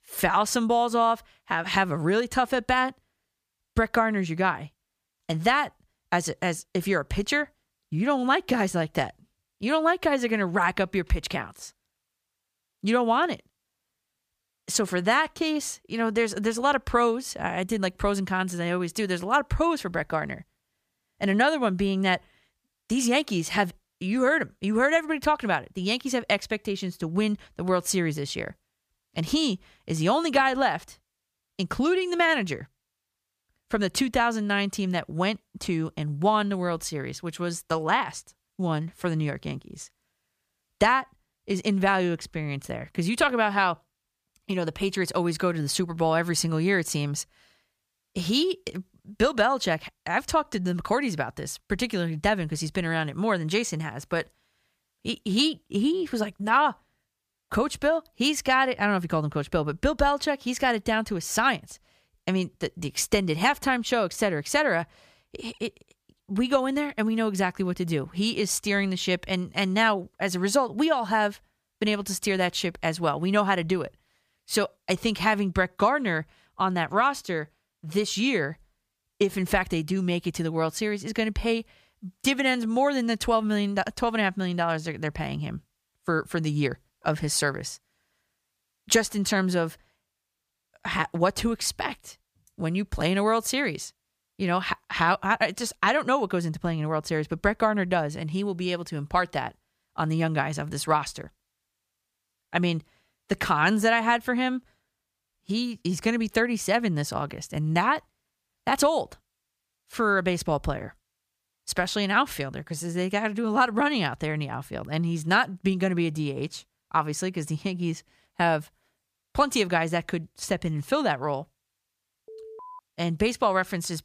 foul some balls off, have have a really tough at bat, Brett Gardner's your guy. And that, as as if you're a pitcher, you don't like guys like that. You don't like guys that are going to rack up your pitch counts. You don't want it. So for that case, you know, there's there's a lot of pros. I did like pros and cons as I always do. There's a lot of pros for Brett Gardner. And another one being that these Yankees have you heard him you heard everybody talking about it the yankees have expectations to win the world series this year and he is the only guy left including the manager from the 2009 team that went to and won the world series which was the last one for the new york yankees that is in value experience there because you talk about how you know the patriots always go to the super bowl every single year it seems he Bill Belichick, I've talked to the McCordys about this, particularly Devin, because he's been around it more than Jason has. But he he he was like, nah, Coach Bill, he's got it. I don't know if you called him Coach Bill, but Bill Belichick, he's got it down to a science. I mean, the, the extended halftime show, et cetera, et cetera. It, it, we go in there and we know exactly what to do. He is steering the ship. And, and now, as a result, we all have been able to steer that ship as well. We know how to do it. So I think having Brett Gardner on that roster this year if in fact they do make it to the world series is going to pay dividends more than the $12 million, $12.5 million they're paying him for for the year of his service just in terms of ha- what to expect when you play in a world series you know how, how, i just i don't know what goes into playing in a world series but brett Garner does and he will be able to impart that on the young guys of this roster i mean the cons that i had for him he he's going to be 37 this august and that that's old for a baseball player, especially an outfielder, because they got to do a lot of running out there in the outfield. And he's not going to be a DH, obviously, because the Yankees have plenty of guys that could step in and fill that role. And baseball reference is